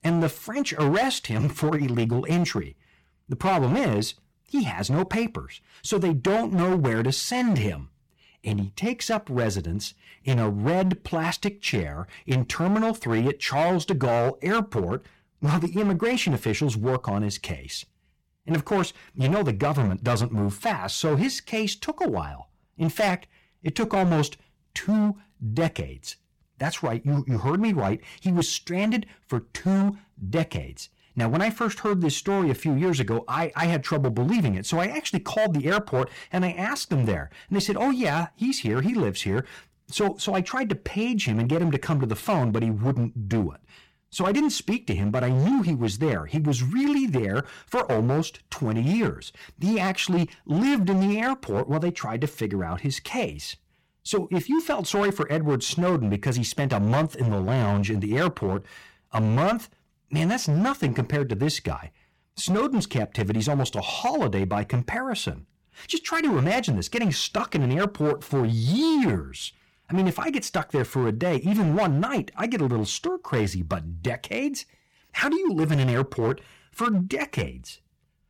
and the French arrest him for illegal entry. The problem is, he has no papers, so they don't know where to send him. And he takes up residence in a red plastic chair in Terminal 3 at Charles de Gaulle Airport. Well, the immigration officials work on his case. And of course, you know the government doesn't move fast, so his case took a while. In fact, it took almost two decades. That's right, you, you heard me right. He was stranded for two decades. Now, when I first heard this story a few years ago, I, I had trouble believing it, so I actually called the airport and I asked them there. And they said, oh, yeah, he's here, he lives here. So, so I tried to page him and get him to come to the phone, but he wouldn't do it. So, I didn't speak to him, but I knew he was there. He was really there for almost 20 years. He actually lived in the airport while they tried to figure out his case. So, if you felt sorry for Edward Snowden because he spent a month in the lounge in the airport, a month? Man, that's nothing compared to this guy. Snowden's captivity is almost a holiday by comparison. Just try to imagine this getting stuck in an airport for years. I mean, if I get stuck there for a day, even one night, I get a little stir crazy, but decades? How do you live in an airport for decades?